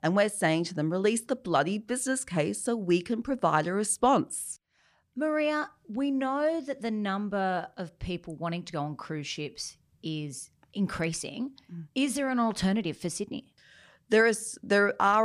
And we're saying to them, release the bloody business case so we can provide a response. Maria, we know that the number of people wanting to go on cruise ships is increasing. Mm. Is there an alternative for Sydney? There is there